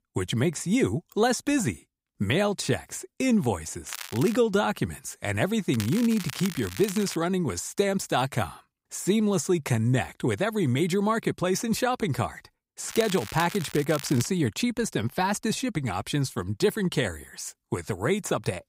which makes you less busy. Mail checks, invoices, legal documents, and everything you need to keep your business running with Stamps.com seamlessly connect with every major marketplace and shopping cart. Schedule package pickups and see your cheapest and fastest shipping options from different carriers. With rates up to